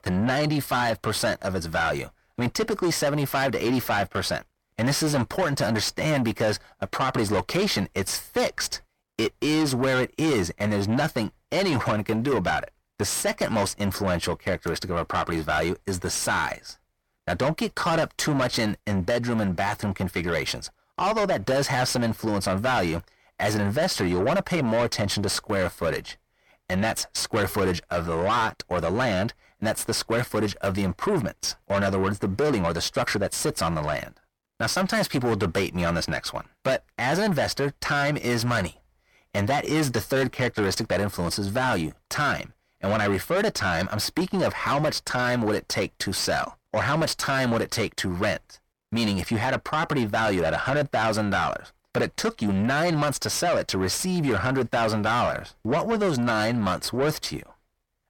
to 95% of its value. I mean typically 75 to 85% and this is important to understand because a property's location it's fixed it is where it is and there's nothing anyone can do about it the second most influential characteristic of a property's value is the size now don't get caught up too much in, in bedroom and bathroom configurations although that does have some influence on value as an investor you'll want to pay more attention to square footage and that's square footage of the lot or the land and that's the square footage of the improvements or in other words the building or the structure that sits on the land now, sometimes people will debate me on this next one. But as an investor, time is money. And that is the third characteristic that influences value time. And when I refer to time, I'm speaking of how much time would it take to sell or how much time would it take to rent. Meaning, if you had a property valued at $100,000, but it took you nine months to sell it to receive your $100,000, what were those nine months worth to you?